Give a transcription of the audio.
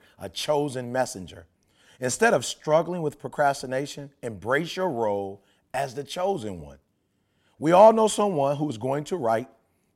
a chosen messenger. Instead of struggling with procrastination, embrace your role as the chosen one. We all know someone who's going to write